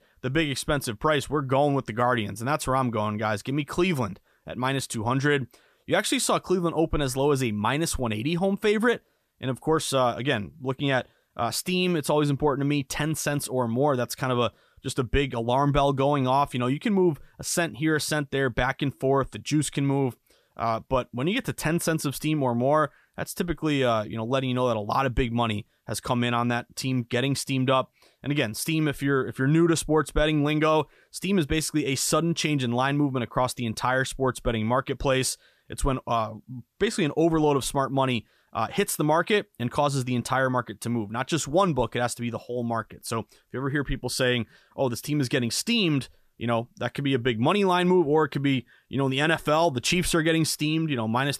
the big expensive price. We're going with the Guardians, and that's where I'm going, guys. Give me Cleveland. At minus two hundred, you actually saw Cleveland open as low as a minus one eighty home favorite, and of course, uh, again, looking at uh, steam, it's always important to me ten cents or more. That's kind of a just a big alarm bell going off. You know, you can move a cent here, a cent there, back and forth. The juice can move, uh, but when you get to ten cents of steam or more, that's typically uh, you know letting you know that a lot of big money has come in on that team, getting steamed up and again steam if you're if you're new to sports betting lingo steam is basically a sudden change in line movement across the entire sports betting marketplace it's when uh, basically an overload of smart money uh, hits the market and causes the entire market to move not just one book it has to be the whole market so if you ever hear people saying oh this team is getting steamed you know that could be a big money line move or it could be you know in the nfl the chiefs are getting steamed you know minus